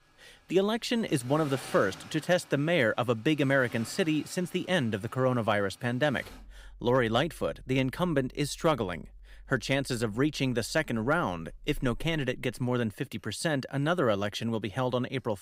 The election is one of the first to test the mayor of a big American city since the end of the coronavirus pandemic. Lori Lightfoot, the incumbent, is struggling. Her chances of reaching the second round if no candidate gets more than fifty percent another election will be held on April